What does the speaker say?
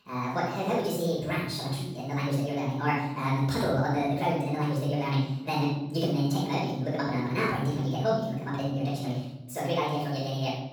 what, how, how would you say branch of a tree in the language that you're learning, or um, puddle on the, the ground in the language that you're learning, then you can then check them out. You can look them up in a, on an app, or indeed when you get home, you can look them up in your dictionary. So, a great idea from Yevgeny there.